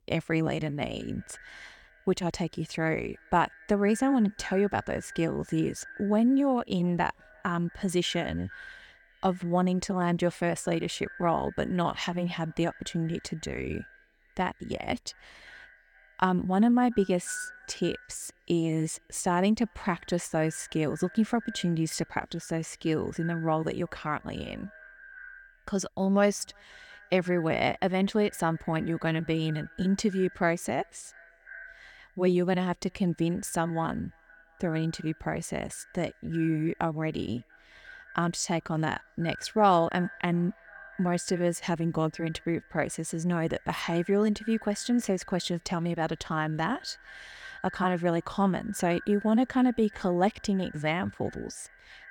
every leader needs, which I'll take you through. But the reason I want to tell you about those skills is when you're in that um, position, of wanting to land your first leadership role, but not having had the opportunity to do that yet. Um, one of my biggest tips is starting to practice those skills, looking for opportunities to practice those skills in the role that you're currently in. Because almost everywhere, eventually at some point, you're going to be in an interview process where you're going to have to convince someone through an interview process that you are ready. Um, to take on that next role, and and most of us having gone through interview processes know that behavioural interview questions, those questions of "tell me about a time that," are kind of really common. So you want to kind of be collecting examples,